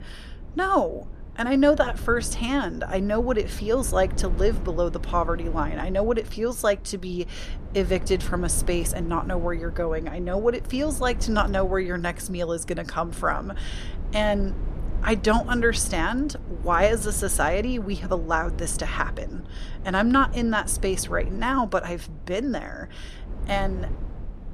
no and i know that firsthand i know what it feels like to live below the poverty line i know what it feels like to be evicted from a space and not know where you're going i know what it feels like to not know where your next meal is going to come from and I don't understand why, as a society, we have allowed this to happen. And I'm not in that space right now, but I've been there. And